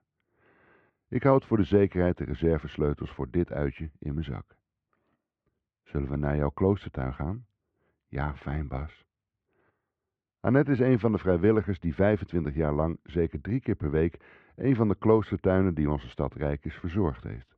Ik houd voor de zekerheid de reservesleutels voor dit uitje in mijn zak. Zullen we naar jouw kloostertuin gaan? Ja, fijn Bas. Annette is een van de vrijwilligers, die 25 jaar lang, zeker drie keer per week, een van de kloostertuinen die onze stad rijk is verzorgd heeft.